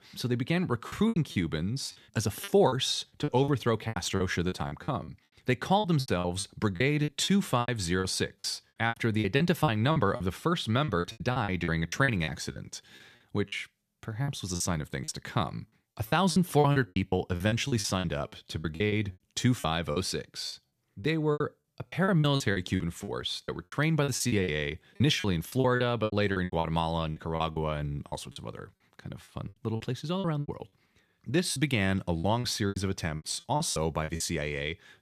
So they began recruiting Cubans as a force to overthrow Castro should the time come. They called themselves Brigade 2506 after the identifying number of the first member to die during a training accident, which perhaps was a sign of things to come. 1400 people eventually signed up to Brigade 2506. They were a paramilitary Cuban force that were trained by the CIA, initially in Florida, but later in Guatemala, Nicaragua, and all sorts of other kind of fun little places all around the world. This began a long series of attempts also by the CIA